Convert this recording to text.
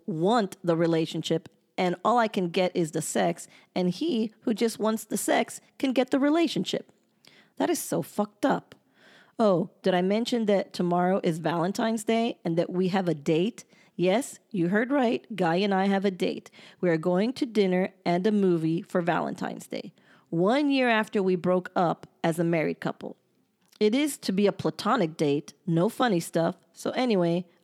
want the relationship and all I can get is the sex and he, who just wants the sex, can get the relationship? That is so fucked up. Oh, did I mention that tomorrow is Valentine's Day and that we have a date? Yes, you heard right. Guy and I have a date. We are going to dinner and a movie for Valentine's Day. One year after we broke up as a married couple. It is to be a platonic date, no funny stuff. So, anyway,